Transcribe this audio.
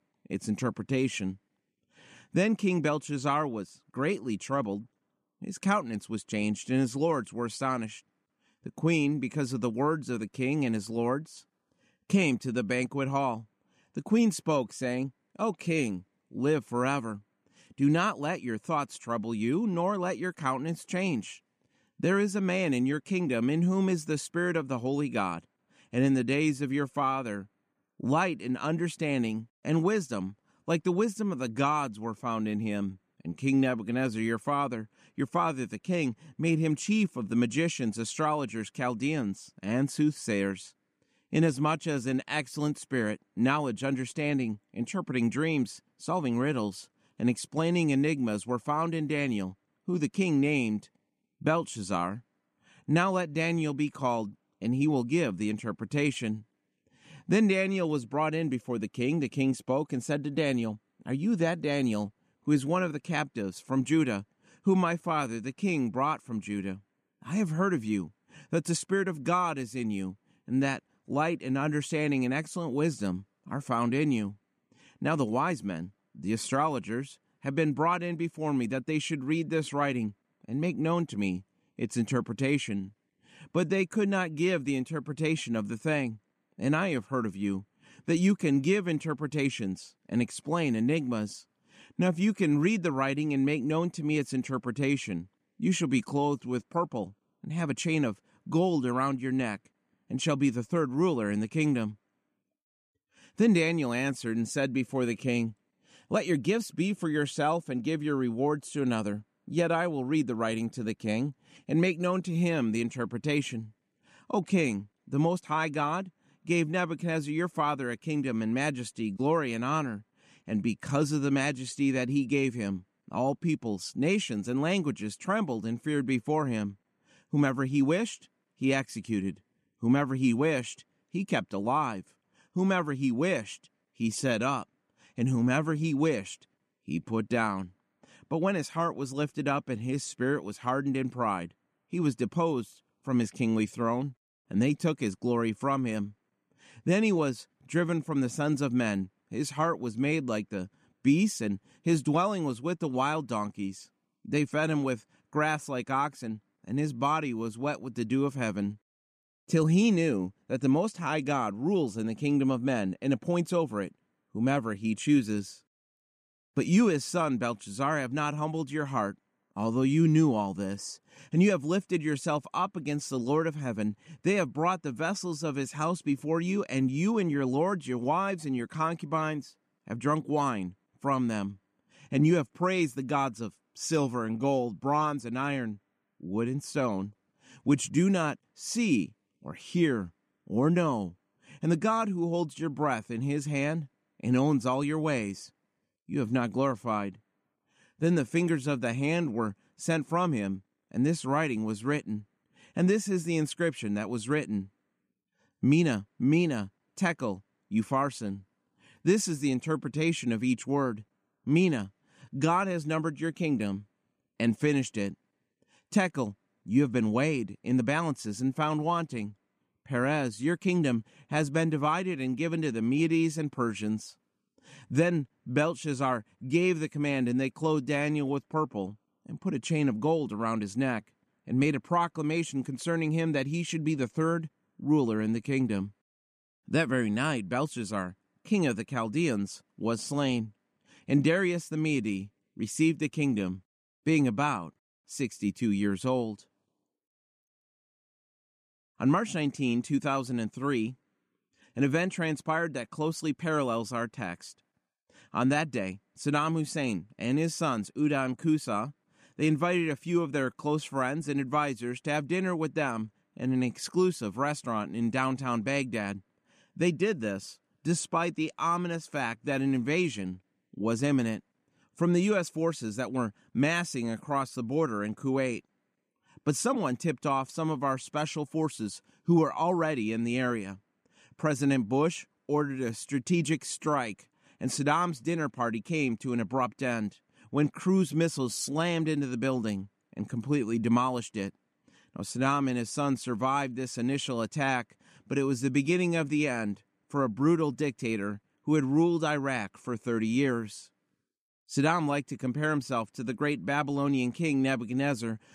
its interpretation. Then King Belshazzar was greatly troubled. His countenance was changed, and his lords were astonished. The queen, because of the words of the king and his lords, Came to the banquet hall. The queen spoke, saying, O king, live forever. Do not let your thoughts trouble you, nor let your countenance change. There is a man in your kingdom in whom is the spirit of the holy God. And in the days of your father, light and understanding and wisdom, like the wisdom of the gods, were found in him. And King Nebuchadnezzar, your father, your father the king, made him chief of the magicians, astrologers, Chaldeans, and soothsayers. Inasmuch as an excellent spirit, knowledge, understanding, interpreting dreams, solving riddles, and explaining enigmas were found in Daniel, who the king named Belshazzar. Now let Daniel be called, and he will give the interpretation. Then Daniel was brought in before the king. The king spoke and said to Daniel, Are you that Daniel who is one of the captives from Judah, whom my father the king brought from Judah? I have heard of you, that the spirit of God is in you, and that Light and understanding and excellent wisdom are found in you. Now, the wise men, the astrologers, have been brought in before me that they should read this writing and make known to me its interpretation. But they could not give the interpretation of the thing. And I have heard of you that you can give interpretations and explain enigmas. Now, if you can read the writing and make known to me its interpretation, you shall be clothed with purple and have a chain of gold around your neck. And shall be the third ruler in the kingdom. Then Daniel answered and said before the king, Let your gifts be for yourself and give your rewards to another. Yet I will read the writing to the king and make known to him the interpretation O king, the Most High God gave Nebuchadnezzar your father a kingdom and majesty, glory, and honor. And because of the majesty that he gave him, all peoples, nations, and languages trembled and feared before him. Whomever he wished, he executed. Whomever he wished, he kept alive. Whomever he wished, he set up. And whomever he wished, he put down. But when his heart was lifted up and his spirit was hardened in pride, he was deposed from his kingly throne, and they took his glory from him. Then he was driven from the sons of men. His heart was made like the beasts, and his dwelling was with the wild donkeys. They fed him with grass like oxen, and his body was wet with the dew of heaven. Till he knew that the Most High God rules in the kingdom of men and appoints over it whomever he chooses. But you, his son Belshazzar, have not humbled your heart, although you knew all this, and you have lifted yourself up against the Lord of heaven. They have brought the vessels of his house before you, and you and your lords, your wives and your concubines, have drunk wine from them. And you have praised the gods of silver and gold, bronze and iron, wood and stone, which do not see or hear, or know. And the God who holds your breath in his hand and owns all your ways, you have not glorified. Then the fingers of the hand were sent from him, and this writing was written. And this is the inscription that was written, Mina, Mina, Tekel, Eupharsin. This is the interpretation of each word. Mina, God has numbered your kingdom and finished it. Tekel, you have been weighed in the balances and found wanting. Perez, your kingdom has been divided and given to the Medes and Persians. Then Belshazzar gave the command and they clothed Daniel with purple and put a chain of gold around his neck and made a proclamation concerning him that he should be the third ruler in the kingdom. That very night Belshazzar, king of the Chaldeans, was slain, and Darius the Mede received the kingdom, being about 62 years old. On March 19, 2003, an event transpired that closely parallels our text. On that day, Saddam Hussein and his sons, and Kusa, they invited a few of their close friends and advisors to have dinner with them in an exclusive restaurant in downtown Baghdad. They did this despite the ominous fact that an invasion was imminent from the U.S. forces that were massing across the border in Kuwait. But someone tipped off some of our special forces who were already in the area. President Bush ordered a strategic strike, and Saddam's dinner party came to an abrupt end when cruise missiles slammed into the building and completely demolished it. Now Saddam and his son survived this initial attack, but it was the beginning of the end for a brutal dictator who had ruled Iraq for thirty years. Saddam liked to compare himself to the great Babylonian king Nebuchadnezzar,